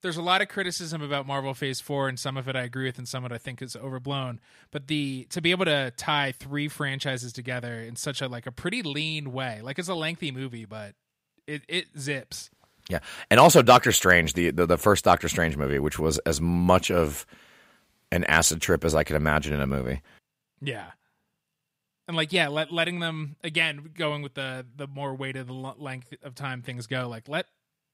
There's a lot of criticism about Marvel Phase Four, and some of it I agree with, and some of it I think is overblown. But the to be able to tie three franchises together in such a like a pretty lean way, like it's a lengthy movie, but it it zips. Yeah, and also Doctor Strange, the the, the first Doctor Strange movie, which was as much of an acid trip as I could imagine in a movie. Yeah, and like yeah, let, letting them again going with the the more weight of the length of time things go, like let